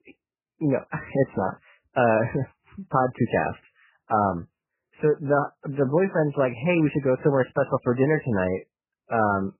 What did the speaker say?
no, it's not. Uh, pod 2 cast. Um, so the the boyfriends like, "Hey, we should go somewhere special for dinner tonight." Um,